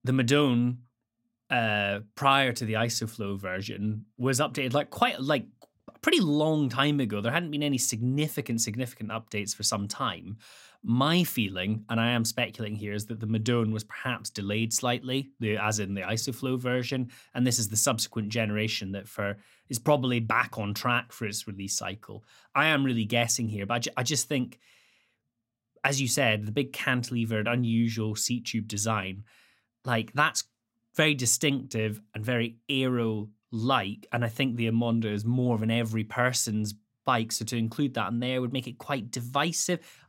the Madone uh, prior to the ISOFlow version was updated like quite like pretty long time ago there hadn't been any significant significant updates for some time my feeling and i am speculating here is that the madone was perhaps delayed slightly the, as in the isoflow version and this is the subsequent generation that for is probably back on track for its release cycle i am really guessing here but i, ju- I just think as you said the big cantilevered unusual seat tube design like that's very distinctive and very aero like and I think the Amanda is more of an every person's bike so to include that in there would make it quite divisive